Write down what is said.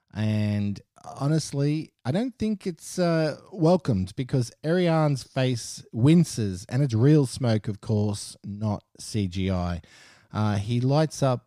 And. Honestly, I don't think it's uh, welcomed because Ariane's face winces, and it's real smoke, of course, not CGI. Uh, he lights up